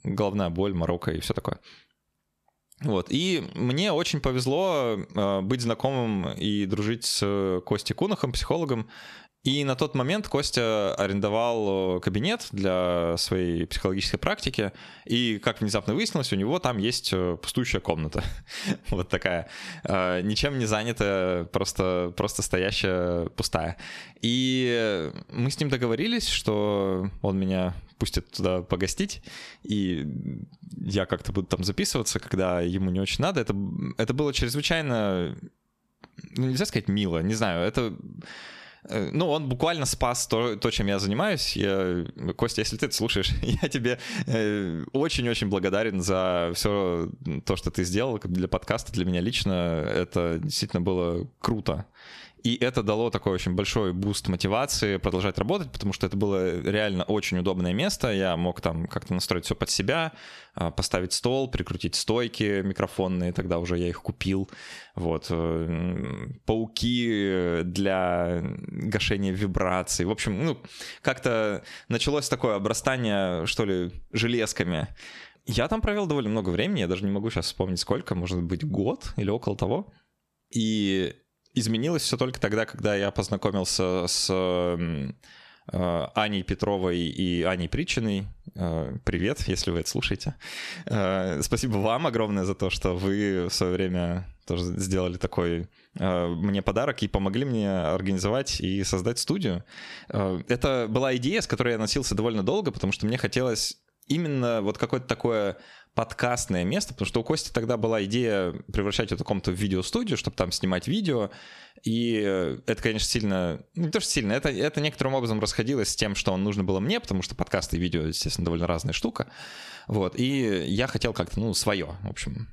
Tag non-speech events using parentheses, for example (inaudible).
головная боль, морока и все такое. Вот. И мне очень повезло быть знакомым и дружить с Костей Кунахом, психологом, и на тот момент Костя арендовал кабинет для своей психологической практики, и, как внезапно выяснилось, у него там есть пустующая комната. (laughs) вот такая, ничем не занятая, просто, просто стоящая, пустая. И мы с ним договорились, что он меня пустит туда погостить, и я как-то буду там записываться, когда ему не очень надо. Это, это было чрезвычайно, ну, нельзя сказать, мило, не знаю, это... Ну, он буквально спас то, то чем я занимаюсь. Я... Костя, если ты это слушаешь, я тебе очень-очень благодарен за все то, что ты сделал для подкаста, для меня лично это действительно было круто. И это дало такой очень большой буст мотивации продолжать работать, потому что это было реально очень удобное место. Я мог там как-то настроить все под себя, поставить стол, прикрутить стойки, микрофонные, тогда уже я их купил. Вот, пауки для гашения вибраций. В общем, ну, как-то началось такое обрастание, что ли, железками. Я там провел довольно много времени, я даже не могу сейчас вспомнить, сколько, может быть, год или около того. И изменилось все только тогда, когда я познакомился с Аней Петровой и Аней Причиной. Привет, если вы это слушаете. Спасибо вам огромное за то, что вы в свое время тоже сделали такой uh, мне подарок и помогли мне организовать и создать студию. Uh, это была идея, с которой я носился довольно долго, потому что мне хотелось именно вот какое-то такое подкастное место, потому что у Кости тогда была идея превращать эту комнату в видеостудию, чтобы там снимать видео, и это, конечно, сильно... Не то, что сильно, это, это некоторым образом расходилось с тем, что он нужно было мне, потому что подкасты и видео, естественно, довольно разная штука. Вот, и я хотел как-то, ну, свое, в общем,